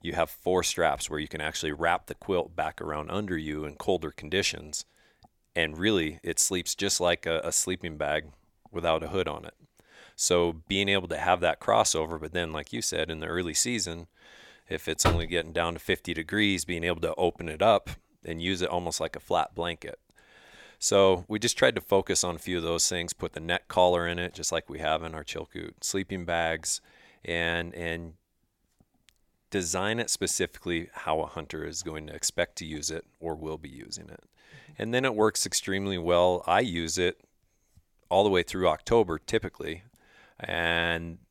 you have four straps where you can actually wrap the quilt back around under you in colder conditions, and really it sleeps just like a, a sleeping bag without a hood on it. So, being able to have that crossover, but then, like you said, in the early season. If it's only getting down to fifty degrees, being able to open it up and use it almost like a flat blanket. So we just tried to focus on a few of those things. Put the neck collar in it, just like we have in our Chilcoot sleeping bags, and and design it specifically how a hunter is going to expect to use it or will be using it. And then it works extremely well. I use it all the way through October, typically, and.